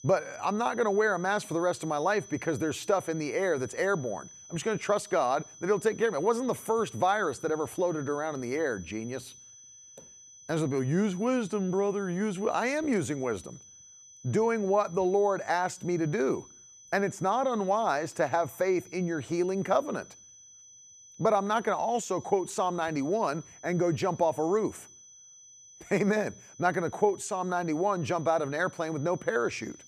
but I'm not gonna wear a mask for the rest of my life because there's stuff in the air that's airborne. I'm just gonna trust God that He'll take care of me. It wasn't the first virus that ever floated around in the air, genius. And so like, use wisdom, brother, use w-. I am using wisdom, doing what the Lord asked me to do. And it's not unwise to have faith in your healing covenant. But I'm not gonna also quote Psalm 91 and go jump off a roof. Amen. I'm not gonna quote Psalm 91, jump out of an airplane with no parachute